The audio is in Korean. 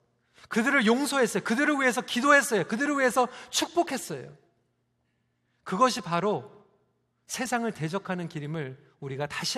그들을 용서했어요. 그들을 위해서 기도했어요. 그들을 위해서 축복했어요. 그것이 바로 세상을 대적하는 길임을 우리가 다시